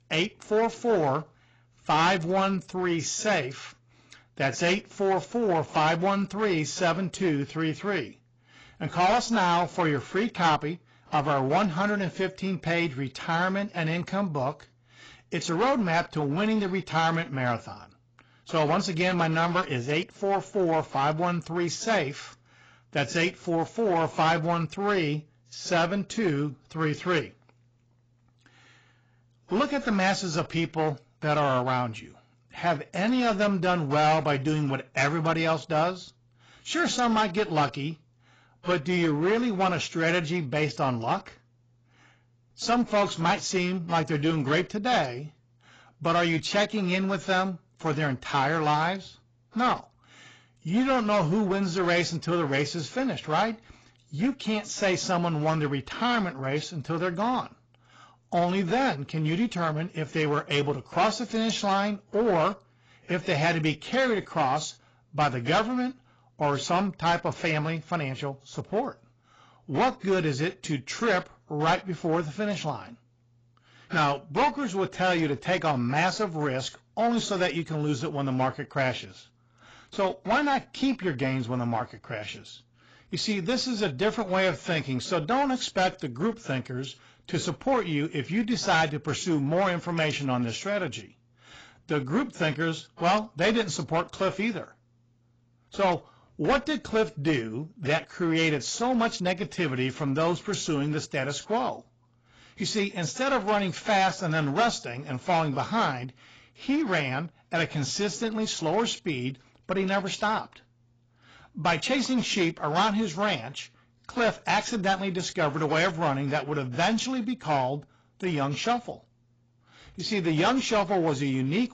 513 SAFE. That's 844 513 7233. And call us now for your free copy of our 115 page retirement and income book. It's a roadmap to winning the retirement marathon. So, once again, my number is 844 513 SAFE. That's 844 513 7233. Look at the masses of people that are around you. Have any of them done well by doing what everybody else does? Sure, some might get lucky, but do you really want a strategy based on luck? Some folks might seem like they're doing great today, but are you checking in with them for their entire lives? No. You don't know who wins the race until the race is finished, right? You can't say someone won the retirement race until they're gone. Only then can you determine if they were able to cross the finish line or if they had to be carried across by the government or some type of family financial support. What good is it to trip right before the finish line? Now, brokers will tell you to take on massive risk only so that you can lose it when the market crashes. So, why not keep your gains when the market crashes? You see, this is a different way of thinking, so don't expect the group thinkers. To support you if you decide to pursue more information on this strategy. The group thinkers, well, they didn't support Cliff either. So, what did Cliff do that created so much negativity from those pursuing the status quo? You see, instead of running fast and then resting and falling behind, he ran at a consistently slower speed, but he never stopped. By chasing sheep around his ranch, Cliff accidentally discovered a way of running that would eventually be called the Young Shuffle. You see, the Young Shuffle was a